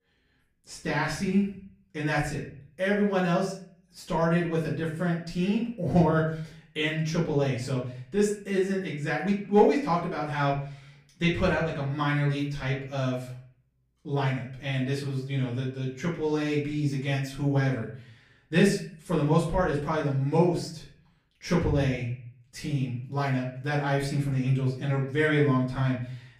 Stassi. And that's it. Everyone else started with a different team or in AAA. So this isn't exact. We, we always talked about how they put out like a minor league type of lineup, and this was you know the the AAA B's against whoever. This, for the most part, is probably the most AAA team lineup that I've seen from the Angels in a very long time,